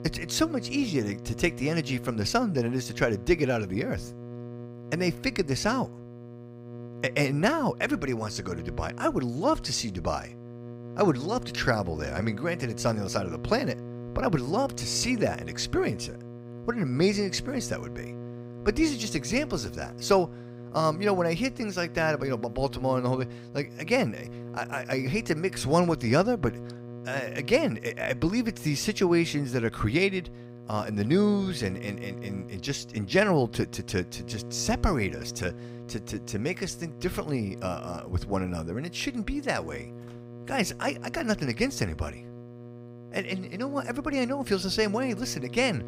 It's, it's so much easier to, to take the energy from the sun than it is to try to dig it out of the earth. And they figured this out. And now everybody wants to go to Dubai. I would love to see Dubai. I would love to travel there. I mean, granted, it's on the other side of the planet, but I would love to see that and experience it. What an amazing experience that would be. But these are just examples of that. So, um, you know, when I hear things like that about you know, Baltimore and the whole thing, like, again, I, I, I hate to mix one with the other, but uh, again, I believe it's these situations that are created uh, in the news and, and, and, and just in general to, to, to just separate us, to, to, to make us think differently uh, uh, with one another. And it shouldn't be that way. Guys, I, I got nothing against anybody, and, and you know what? Everybody I know feels the same way. Listen again.